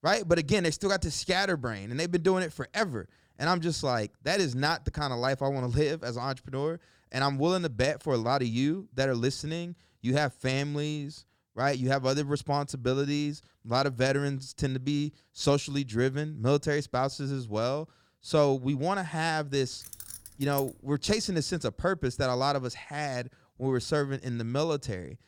right, but again, they still got the scatterbrain, and they've been doing it forever. And I'm just like, that is not the kind of life I want to live as an entrepreneur and i'm willing to bet for a lot of you that are listening you have families right you have other responsibilities a lot of veterans tend to be socially driven military spouses as well so we want to have this you know we're chasing the sense of purpose that a lot of us had when we were serving in the military